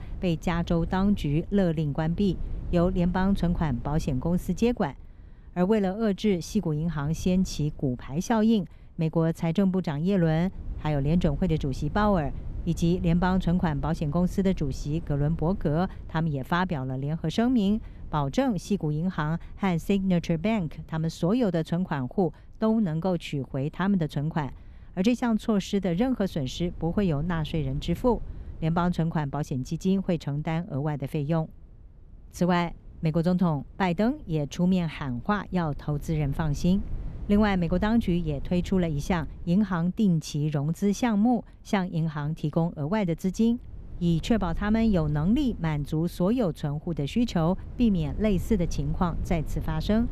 ，被加州当局勒令关闭，由联邦存款保险公司接管。而为了遏制西谷银行掀起股牌效应，美国财政部长耶伦、还有联准会的主席鲍尔以及联邦存款保险公司的主席格伦伯格，他们也发表了联合声明，保证西谷银行和 Signature Bank 他们所有的存款户都能够取回他们的存款。而这项措施的任何损失不会由纳税人支付，联邦存款保险基金会承担额外的费用。此外，美国总统拜登也出面喊话，要投资人放心。另外，美国当局也推出了一项银行定期融资项目，向银行提供额外的资金，以确保他们有能力满足所有存户的需求，避免类似的情况再次发生